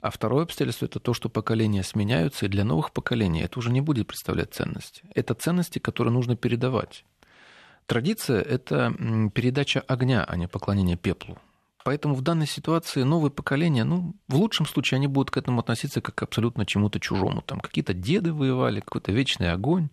А второе обстоятельство – это то, что поколения сменяются, и для новых поколений это уже не будет представлять ценности. Это ценности, которые нужно передавать. Традиция – это передача огня, а не поклонение пеплу. Поэтому в данной ситуации новые поколения, ну, в лучшем случае, они будут к этому относиться как к абсолютно чему-то чужому. Там какие-то деды воевали, какой-то вечный